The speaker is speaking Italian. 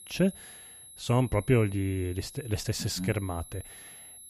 sono proprio gli, le, st- le stesse schermate.